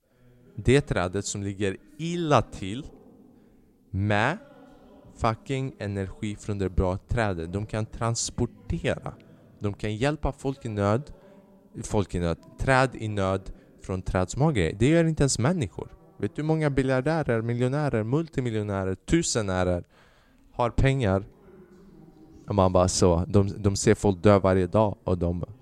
det trädet som ligger illa till med fucking energi från det bra trädet. De kan transportera, de kan hjälpa folk i nöd Folk i nöd. Träd i nöd från träd Det gör inte ens människor. Vet du hur många biljardärer, miljonärer, multimiljonärer, tusenärer har pengar? Och man bara så. De, de ser folk dö varje dag. Och de,